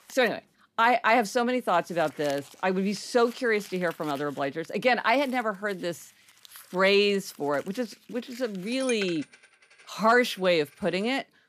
So anyway, I I have so many thoughts about this. I would be so curious to hear from other obligers. Again, I had never heard this phrase for it, which is which is a really harsh way of putting it.